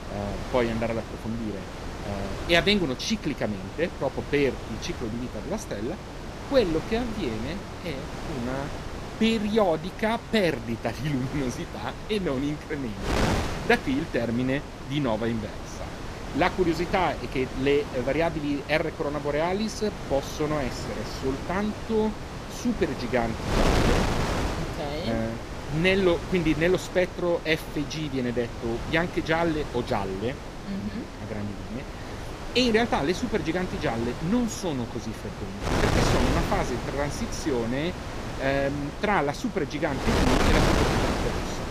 eh, poi andare ad approfondire eh, e avvengono ciclicamente proprio per il ciclo di vita della stella, quello che avviene è una periodica perdita di luminosità e non incremento. Da qui il termine di nova inversa. La curiosità è che le variabili R corona borealis possono essere soltanto. Super giganti gialle, okay. eh, nello, quindi nello spettro FG viene detto bianche gialle o gialle mm-hmm. mh, a grandi linee e in realtà le super giganti gialle non sono così frequenti perché sono una fase di transizione ehm, tra la super gigante blu e la super gigante rossa,